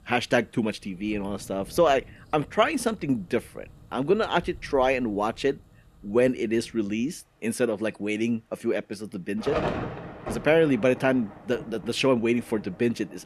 Hashtag too much TV And all that stuff So I, I'm trying something different I'm gonna actually try And watch it When it is released Instead of like Waiting a few episodes To binge it because apparently, by the time the, the, the show I'm waiting for to binge it is